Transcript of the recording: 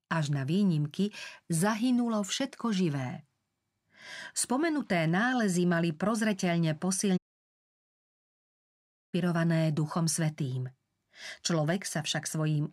až na výnimky zahynulo všetko živé. Spomenuté nálezy mali prozreteľne posilniť inšpirované Duchom Svetým. Človek sa však svojim